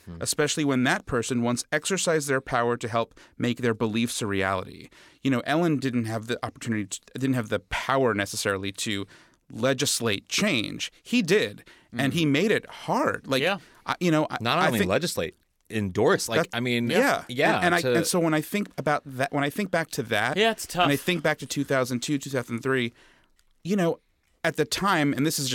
especially when that person once exercised their power to help make their beliefs a reality. You know, Ellen didn't have the opportunity, to, didn't have the power necessarily to legislate change he did and mm-hmm. he made it hard like yeah I, you know I, not only I think, legislate endorse like i mean yeah yeah and, yeah, and to, i and so when i think about that when i think back to that yeah it's tough and i think back to 2002 2003 you know at the time and this is